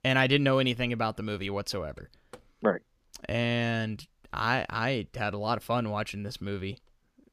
And I didn't know anything about the movie whatsoever. Right. And I I had a lot of fun watching this movie.